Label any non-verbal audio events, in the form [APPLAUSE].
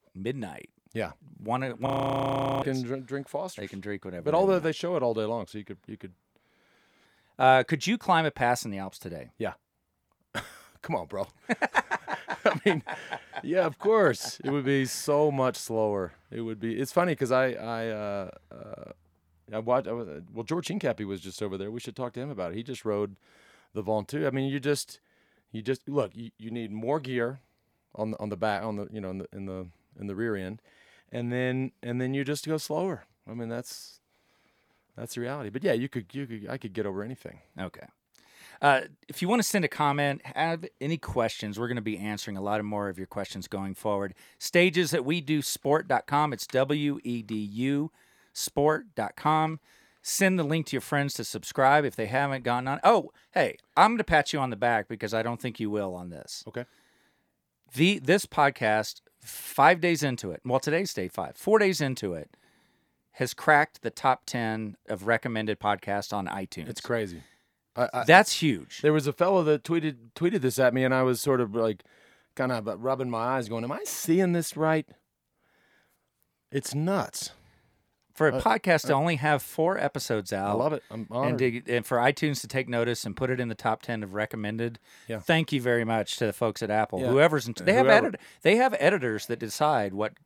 midnight. Yeah, one, 1 can drink foster They can drink whatever. But whatever. although they show it all day long, so you could, you could. Uh, could you climb a pass in the Alps today? Yeah. [LAUGHS] Come on, bro. [LAUGHS] [LAUGHS] I mean, yeah, of course. It would be so much slower. It would be. It's funny because I, I, uh, uh, I watched. I was, uh, well, George Incapi was just over there. We should talk to him about it. He just rode the Volte. I mean, you just you just look you, you need more gear on the, on the back on the you know in the, in the in the rear end and then and then you just go slower i mean that's that's the reality but yeah you could you could i could get over anything okay uh, if you want to send a comment have any questions we're going to be answering a lot of more of your questions going forward stages that we do sport.com it's wedu sport.com Send the link to your friends to subscribe if they haven't gotten on. Oh, hey, I'm going to pat you on the back because I don't think you will on this. Okay. The this podcast five days into it. Well, today's day five, four days into it, has cracked the top ten of recommended podcasts on iTunes. It's crazy. I, I, That's huge. I, there was a fellow that tweeted tweeted this at me, and I was sort of like, kind of rubbing my eyes, going, "Am I seeing this right? It's nuts." For a uh, podcast uh, to only have four episodes out, I love it, I'm and, to, and for iTunes to take notice and put it in the top ten of recommended, yeah. thank you very much to the folks at Apple. Yeah. Whoever's in, they Whoever. have editors, they have editors that decide what